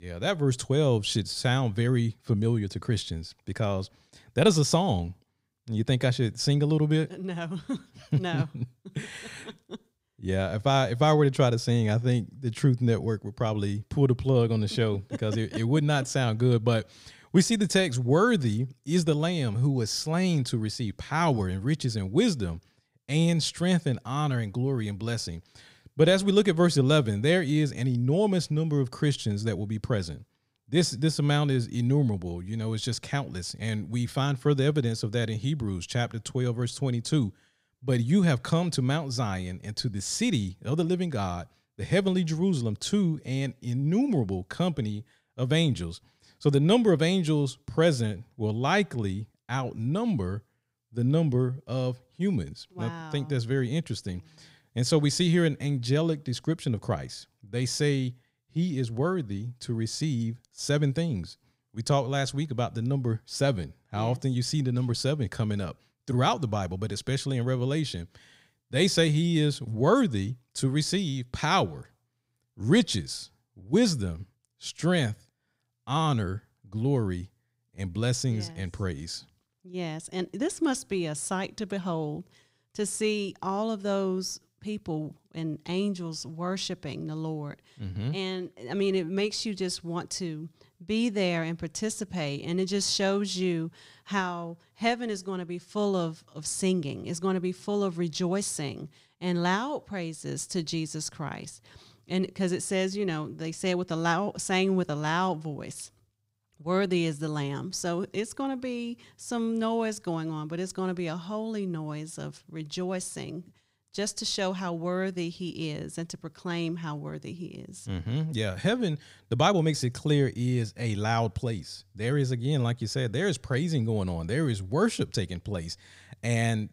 Yeah, that verse 12 should sound very familiar to Christians because that is a song. You think I should sing a little bit? No, no. Yeah, if I if I were to try to sing, I think the Truth Network would probably pull the plug on the show because it, it would not sound good. But we see the text: "Worthy is the Lamb who was slain to receive power and riches and wisdom, and strength and honor and glory and blessing." But as we look at verse eleven, there is an enormous number of Christians that will be present. This this amount is innumerable. You know, it's just countless, and we find further evidence of that in Hebrews chapter twelve, verse twenty-two. But you have come to Mount Zion and to the city of the living God, the heavenly Jerusalem, to an innumerable company of angels. So, the number of angels present will likely outnumber the number of humans. Wow. Now, I think that's very interesting. And so, we see here an angelic description of Christ. They say he is worthy to receive seven things. We talked last week about the number seven, how often you see the number seven coming up. Throughout the Bible, but especially in Revelation, they say he is worthy to receive power, riches, wisdom, strength, honor, glory, and blessings yes. and praise. Yes, and this must be a sight to behold to see all of those people and angels worshiping the Lord. Mm-hmm. And I mean, it makes you just want to. Be there and participate, and it just shows you how heaven is going to be full of, of singing, it's going to be full of rejoicing and loud praises to Jesus Christ. And because it says, you know, they say with a loud, saying with a loud voice, Worthy is the Lamb. So it's going to be some noise going on, but it's going to be a holy noise of rejoicing. Just to show how worthy he is and to proclaim how worthy he is. Mm-hmm. Yeah, heaven, the Bible makes it clear, is a loud place. There is, again, like you said, there is praising going on, there is worship taking place. And